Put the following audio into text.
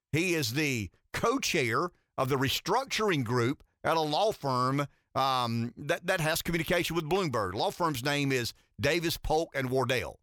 He is the co chair of the restructuring group at a law firm um, that, that has communication with Bloomberg. law firm's name is Davis Polk and Wardell.